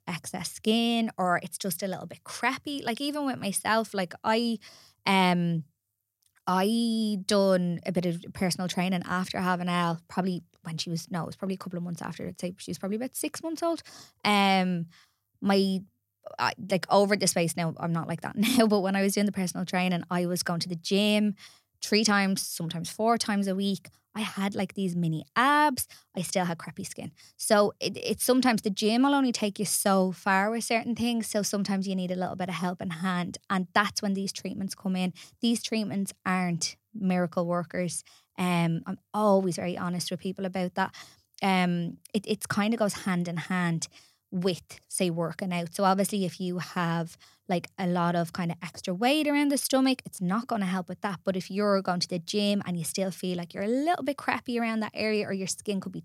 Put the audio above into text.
excess skin, or it's just a little bit crappy, like even with myself, like I, um, I done a bit of personal training after having Elle. Probably when she was no, it was probably a couple of months after. I'd say she was probably about six months old. Um, my. I, like over the space now i'm not like that now but when i was doing the personal training and i was going to the gym three times sometimes four times a week i had like these mini abs i still had crappy skin so it, it's sometimes the gym will only take you so far with certain things so sometimes you need a little bit of help in hand and that's when these treatments come in these treatments aren't miracle workers Um, i'm always very honest with people about that Um, it it's kind of goes hand in hand with say working out, so obviously, if you have like a lot of kind of extra weight around the stomach, it's not going to help with that. But if you're going to the gym and you still feel like you're a little bit crappy around that area, or your skin could be